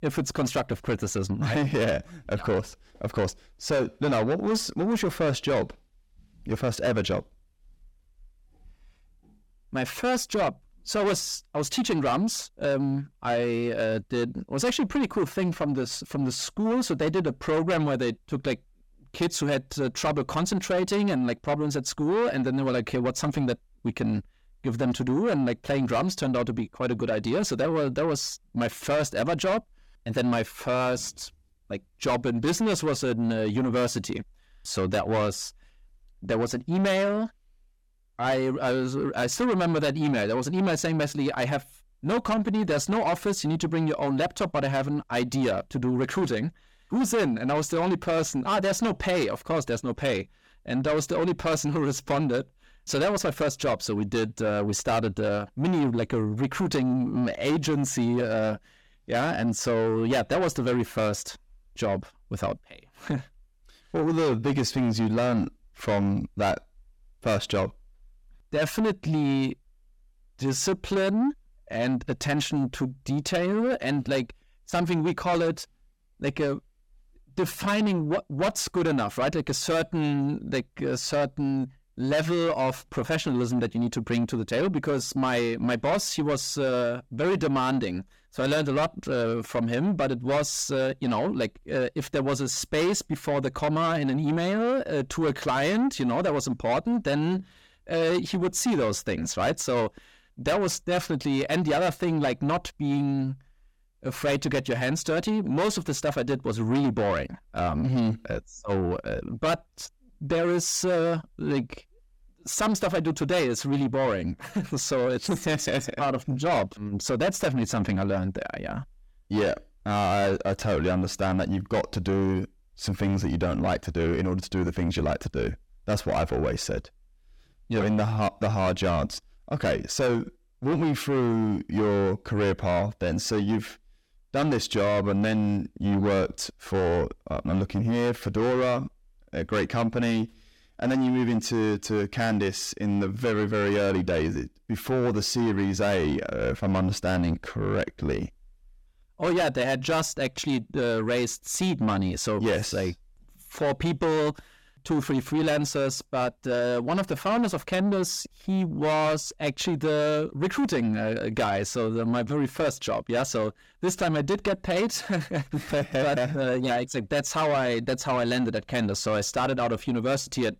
if it's constructive criticism. Right? yeah, of yeah. course, of course. So, Lina, what was what was your first job? Your first ever job. My first job so I was, I was teaching drums um, i uh, did it was actually a pretty cool thing from the this, from this school so they did a program where they took like kids who had uh, trouble concentrating and like problems at school and then they were like okay what's something that we can give them to do and like playing drums turned out to be quite a good idea so that was, that was my first ever job and then my first like job in business was in uh, university so that was that was an email I, I, was, I still remember that email. there was an email saying basically, i have no company, there's no office, you need to bring your own laptop, but i have an idea to do recruiting. who's in? and i was the only person. ah, there's no pay. of course, there's no pay. and i was the only person who responded. so that was my first job. so we did, uh, we started a mini like a recruiting agency. Uh, yeah, and so, yeah, that was the very first job without pay. what were the biggest things you learned from that first job? Definitely, discipline and attention to detail, and like something we call it, like a defining what what's good enough, right? Like a certain like a certain level of professionalism that you need to bring to the table. Because my my boss he was uh, very demanding, so I learned a lot uh, from him. But it was uh, you know like uh, if there was a space before the comma in an email uh, to a client, you know that was important. Then. Uh, he would see those things, right? So that was definitely. and the other thing, like not being afraid to get your hands dirty. most of the stuff I did was really boring. Um, mm-hmm. so uh, but there is uh, like some stuff I do today is really boring. so it's, it's part of the job. so that's definitely something I learned there, yeah, yeah. Uh, I, I totally understand that you've got to do some things that you don't like to do in order to do the things you like to do. That's what I've always said. Yeah. in the the hard yards. Okay, so walk me through your career path then. So you've done this job, and then you worked for I'm looking here, Fedora, a great company, and then you move into to Candice in the very very early days, before the Series A, if I'm understanding correctly. Oh yeah, they had just actually raised seed money, so yes, like they- for people. Two three freelancers, but uh, one of the founders of Candace, he was actually the recruiting uh, guy, so the, my very first job, yeah, so this time I did get paid But uh, yeah exactly like that's how I, that's how I landed at Candace. So I started out of university at